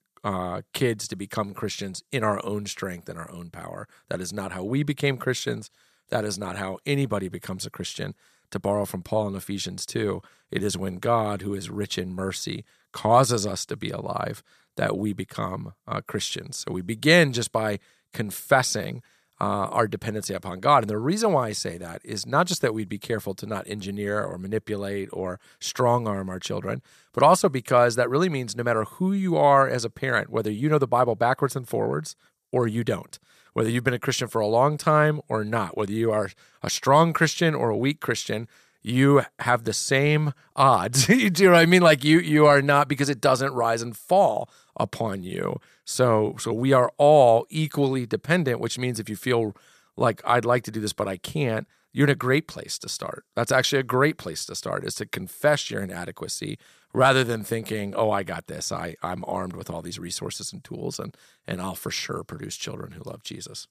uh, kids to become Christians in our own strength and our own power. That is not how we became Christians. That is not how anybody becomes a Christian. To borrow from Paul in Ephesians 2, it is when God, who is rich in mercy, causes us to be alive that we become uh, Christians. So we begin just by confessing. Uh, our dependency upon God. And the reason why I say that is not just that we'd be careful to not engineer or manipulate or strong arm our children, but also because that really means no matter who you are as a parent, whether you know the Bible backwards and forwards or you don't, whether you've been a Christian for a long time or not, whether you are a strong Christian or a weak Christian. You have the same odds. do you know what I mean? Like you you are not because it doesn't rise and fall upon you. So so we are all equally dependent, which means if you feel like I'd like to do this, but I can't, you're in a great place to start. That's actually a great place to start is to confess your inadequacy rather than thinking, oh, I got this. I I'm armed with all these resources and tools and and I'll for sure produce children who love Jesus.